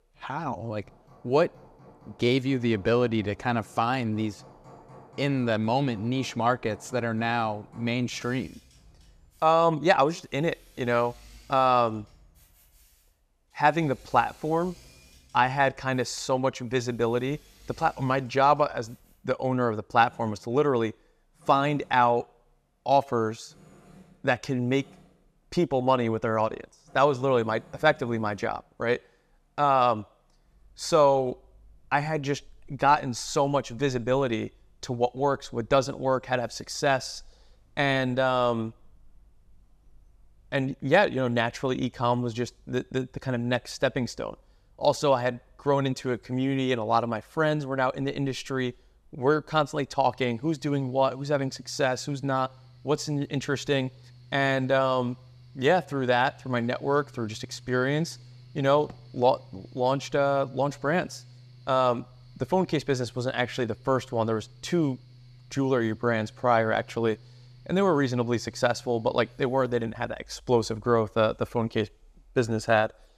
how like what gave you the ability to kind of find these in the moment niche markets that are now mainstream um yeah i was just in it you know um Having the platform, I had kind of so much visibility. The platform. My job as the owner of the platform was to literally find out offers that can make people money with their audience. That was literally my effectively my job, right? Um, so I had just gotten so much visibility to what works, what doesn't work, how to have success, and. Um, and yeah, you know, naturally, e was just the, the, the kind of next stepping stone. Also, I had grown into a community and a lot of my friends were now in the industry. We're constantly talking, who's doing what, who's having success, who's not, what's interesting. And um, yeah, through that, through my network, through just experience, you know, launched, uh, launched brands. Um, the phone case business wasn't actually the first one. There was two jewelry brands prior, actually and they were reasonably successful but like they were they didn't have that explosive growth uh, the phone case business had